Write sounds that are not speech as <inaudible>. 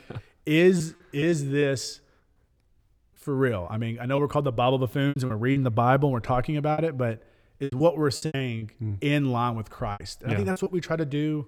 <laughs> is, is this for real? I mean, I know we're called the Bible buffoons and we're reading the Bible and we're talking about it, but is what we're saying mm. in line with Christ? And yeah. I think that's what we try to do